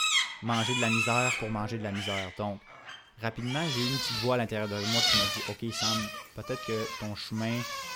manger de la misère pour manger de la misère. Donc, rapidement, j'ai eu une petite voix à l'intérieur de moi qui m'a dit « Ok Sam, peut-être que ton chemin